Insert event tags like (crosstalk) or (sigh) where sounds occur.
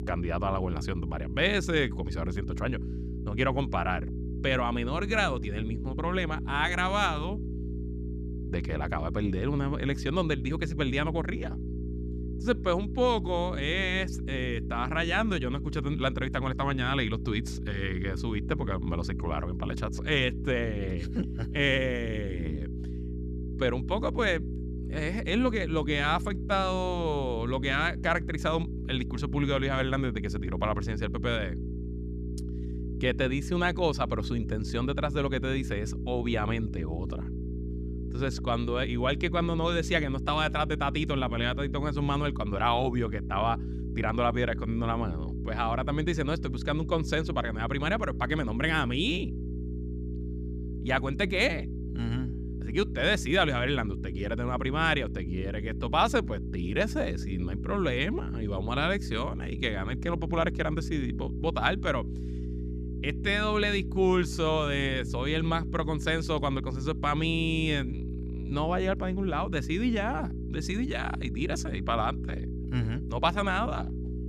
candidato a la gobernación varias veces, comisario de 108 años. No quiero comparar, pero a menor grado tiene el mismo problema ha agravado de que él acaba de perder una elección donde él dijo que si perdía no corría. Entonces, pues un poco es eh, estaba rayando. Yo no escuché la entrevista con él esta mañana, leí los tweets eh, que subiste, porque me lo circularon bien para el chat. Este, (laughs) eh, pero un poco, pues, es, es lo, que, lo que ha afectado, lo que ha caracterizado el discurso público de Luis Hernández desde que se tiró para la presidencia del PPD, que te dice una cosa, pero su intención detrás de lo que te dice es obviamente otra. Entonces, cuando, igual que cuando no decía que no estaba detrás de Tatito en la pelea de Tatito con esos manuel, cuando era obvio que estaba tirando la piedra, escondiendo la mano, pues ahora también dice: No, estoy buscando un consenso para que no haya primaria, pero es para que me nombren a mí. Ya cuente qué. Uh-huh. Así que usted decida, Luis Abel usted quiere tener una primaria, usted quiere que esto pase, pues tírese, si no hay problema, y vamos a las elecciones y que gane es que los populares quieran decidir vo- votar, pero. Este doble discurso de soy el más pro consenso cuando el consenso es para mí no va a llegar para ningún lado. Decide ya, decide ya y tírase y para adelante. Uh-huh. No pasa nada.